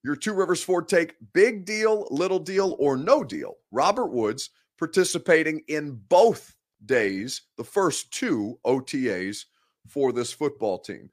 Your Two Rivers Ford take, big deal, little deal, or no deal. Robert Woods participating in both days, the first two OTAs for this football team.